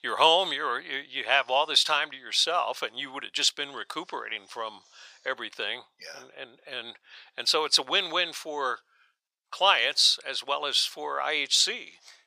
you're home you're you have all this time to yourself and you would have just been recuperating from everything yeah. and, and and and so it's a win-win for clients as well as for IHC.